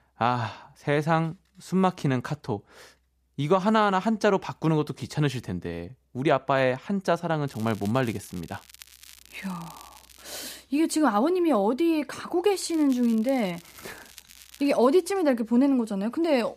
아, 세상 숨 막히는 카톡. 이거 하나하나 한자로 바꾸는 것도 귀찮으실 텐데, 우리 아빠의 한자 사랑은 정말 못 말리겠습니다. 이 이게 지금 아버님이 어디 가고 계시는 중인데, 이게 어디쯤이 다 이렇게 보내는 거잖아요. 근데